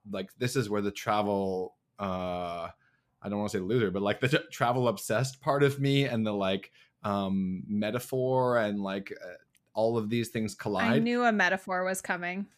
like, this is where the travel—I uh, don't want to say loser, but like the tra- travel-obsessed part of me—and the like um, metaphor and like uh, all of these things collide. I knew a metaphor was coming.